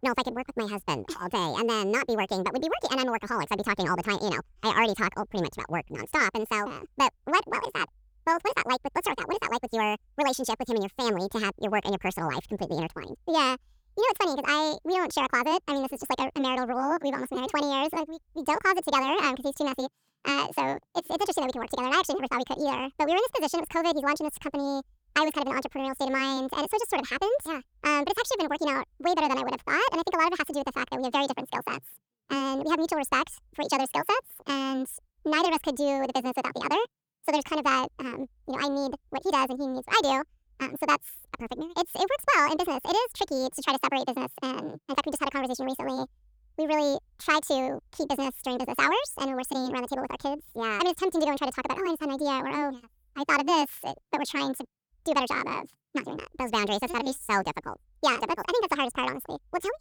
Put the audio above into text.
know, if I could work with my husband all day and then not be working, but would be working, and I'm a workaholic, so I'd be talking all the time. You know, I already talk oh, pretty much about work nonstop, and so. Yeah. But what what is that? Both what is that like? With let's start with that. What is that like with your Relationship with him and your family to have your work and your personal life completely intertwined. Yeah, you know it's funny because I we don't share a closet. I mean, this is just like a, a marital rule. We've almost been married twenty years. like we, we don't closet together because um, he's too messy. Uh, so it's it's interesting that we can work together. And I actually never thought we could either. But we were in this position. It was COVID. He's launching this company. I was kind of in the entrepreneurial state of mind, and it, so it just sort of happened. Yeah. Um, but it's actually been working out way better than i would have thought and i think a lot of it has to do with the fact that we have very different skill sets and we have mutual respect for each other's skill sets and neither of us could do the business without the other so there's kind of that um, you know i need what he does and he needs what i do um so that's a perfect marriage it's it works well in business it is tricky to try to separate business and, and in fact we just had a conversation recently we really try to keep business during business hours and when we're sitting around the table with our kids yeah i mean it's tempting to go and try to talk about oh i just had an idea or oh yeah. i thought of this but we're trying to do a better job of not doing that those boundaries that's mm-hmm. got to be so difficult yeah so difficult. That's, i think that's the hardest part honestly well tell me